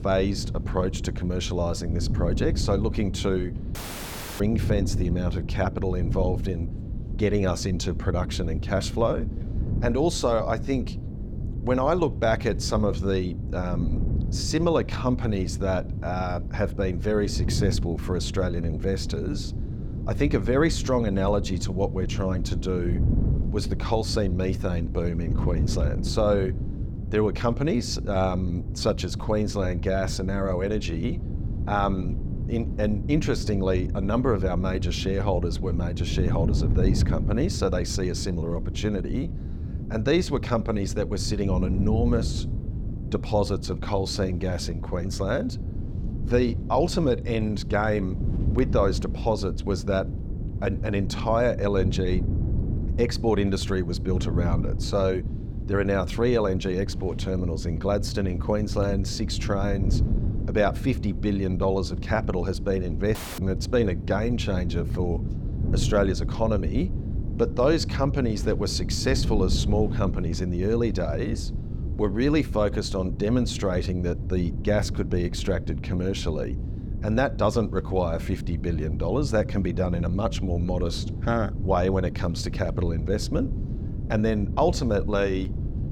approach to commercialising this project. So, looking to, ring fence the amount of capital involved in getting us into production and cash flow. Yeah. And also, I think when I look back at some of the um, similar companies that uh, have been very successful for Australian investors. I think a very strong analogy to what we're trying to do was the coal seam methane boom in Queensland. So there were companies um, such as Queensland Gas and Arrow Energy, um, in, and interestingly, a number of our major shareholders were major shareholders of these companies, so they see a similar opportunity. And these were companies that were sitting on enormous deposits of coal seam gas in Queensland. The ultimate end game. With those deposits, was that an, an entire LNG export industry was built around it. So there are now three LNG export terminals in Gladstone in Queensland, six trains, about $50 billion of capital has been invested, and it's been a game changer for Australia's economy. But those companies that were successful as small companies in the early days were really focused on demonstrating that the gas could be extracted commercially. And that doesn't require fifty billion dollars. That can be done in a much more modest huh. way when it comes to capital investment. And then ultimately,